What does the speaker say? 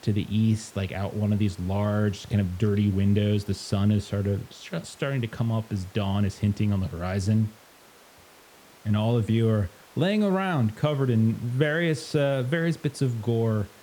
to the east like out one of these large kind of dirty windows the sun is sort of starting to come up as dawn is hinting on the horizon and all of you are laying around covered in various uh, various bits of gore uh,